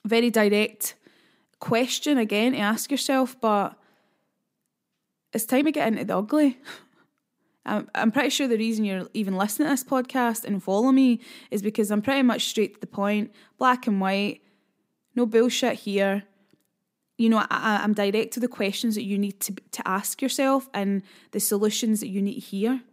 very direct question again to ask yourself, but it's time to get into the ugly. I'm, I'm pretty sure the reason you're even listening to this podcast and follow me is because i'm pretty much straight to the point. black and white. no bullshit here. you know, I, I, i'm direct to the questions that you need to to ask yourself and the solutions that you need here.